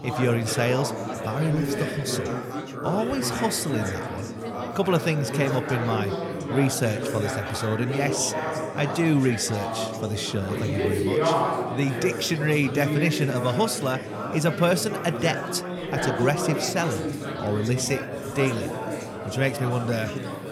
If you're in sales, Barry loves the hustle, always hustling that one. A couple of things came up in my research for this episode. And yes, I do research for this show. Thank you very much. The dictionary definition of a hustler is a person adept at aggressive selling or illicit dealing, which makes me wonder,